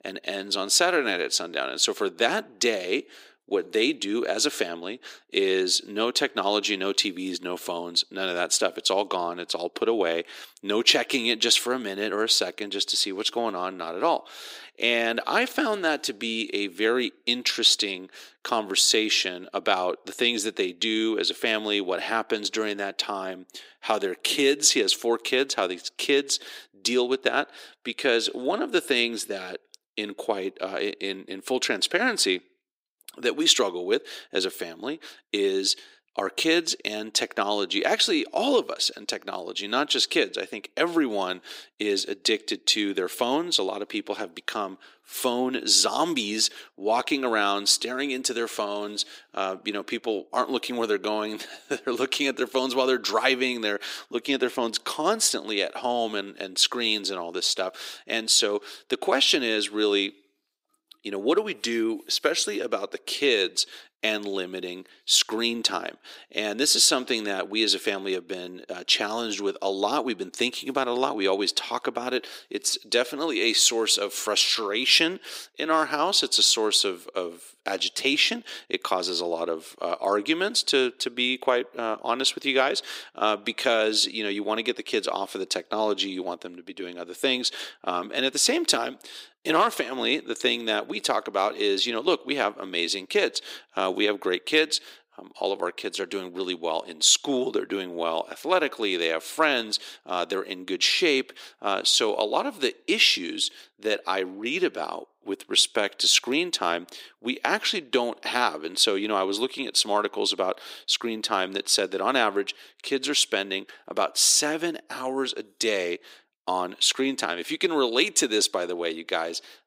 and ends on Saturday night at sundown. And so for that day, what they do as a family is no technology no tvs no phones none of that stuff it's all gone it's all put away no checking it just for a minute or a second just to see what's going on not at all and i found that to be a very interesting conversation about the things that they do as a family what happens during that time how their kids he has four kids how these kids deal with that because one of the things that in quite uh, in in full transparency that we struggle with as a family is our kids and technology. Actually, all of us and technology, not just kids. I think everyone is addicted to their phones. A lot of people have become phone zombies walking around staring into their phones. Uh, you know, people aren't looking where they're going. they're looking at their phones while they're driving. They're looking at their phones constantly at home and, and screens and all this stuff. And so the question is really, you know what do we do especially about the kids and limiting screen time and this is something that we as a family have been uh, challenged with a lot we've been thinking about it a lot we always talk about it it's definitely a source of frustration in our house it's a source of, of agitation it causes a lot of uh, arguments to, to be quite uh, honest with you guys uh, because you know you want to get the kids off of the technology you want them to be doing other things um, and at the same time in our family, the thing that we talk about is, you know, look, we have amazing kids. Uh, we have great kids. Um, all of our kids are doing really well in school. They're doing well athletically. They have friends. Uh, they're in good shape. Uh, so, a lot of the issues that I read about with respect to screen time, we actually don't have. And so, you know, I was looking at some articles about screen time that said that on average, kids are spending about seven hours a day. On screen time. If you can relate to this, by the way, you guys,